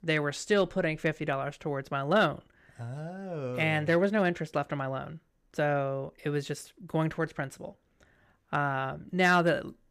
they were still putting $50 towards my loan. Oh. And there was no interest left on my loan. So it was just going towards principal. Um, now that